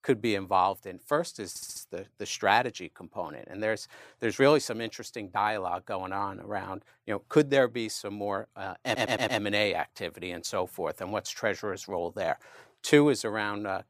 could be involved in first is the, the strategy component and there's, there's really some interesting dialogue going on around you know, could there be some more uh, m&a activity and so forth and what's treasurer's role there two is around uh,